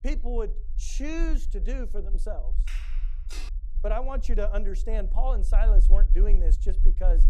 people would choose to do for themselves. But I want you to understand, Paul and Silas weren't doing this just because